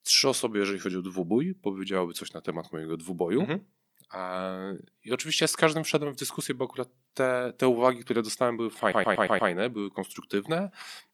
Trzy osoby, jeżeli chodzi o dwubój, powiedziałaby coś na temat mojego dwuboju. Mhm. I oczywiście ja z każdym wszedłem w dyskusję, bo akurat te, te uwagi, które dostałem były fajne, były konstruktywne